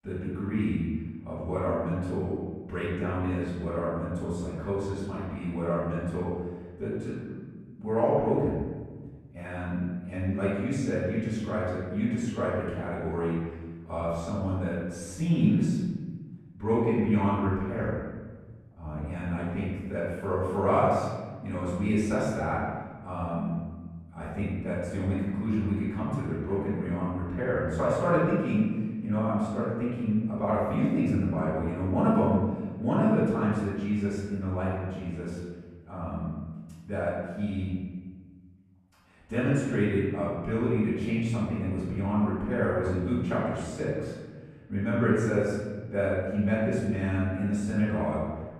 the degree of what our mental breakdown is, what our mental psychosis might be, what our mental. The, the, we're all broken. And. And like you said, you described, a, you described a category of someone that seems broken beyond repair. Uh, and I think that for, for us, you know as we assess that, um, I think that's the only conclusion we could come to. they're broken beyond repair. And so I started thinking, you know, I'm started thinking about a few things in the Bible, you know, one of them, one of the times that Jesus, in the life of Jesus, um, that he demonstrated ability to change something that was beyond repair was in Luke chapter 6 remember it says that he met this man in the synagogue